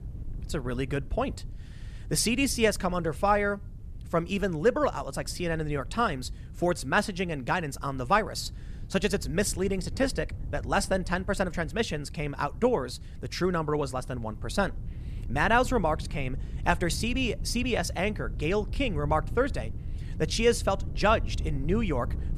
It's a really good point. The CDC has come under fire from even liberal outlets like CNN and the New York Times for its messaging and guidance on the virus, such as its misleading statistic that less than 10% of transmissions came outdoors. The true number was less than 1%. Maddow's remarks came after CBS anchor Gail King remarked Thursday. That she has felt judged in New York